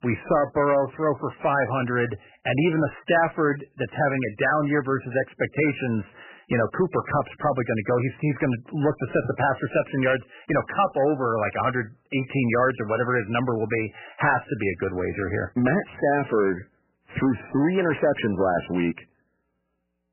We saw Burrow throw for 500, and even a Stafford that's having a down year versus expectations. You know, Cooper Cup's probably going to go. He's, he's going to look to set the pass reception yards. You know, Cup over like 118 yards or whatever his number will be has to be a good wager here. Matt Stafford threw three interceptions last week,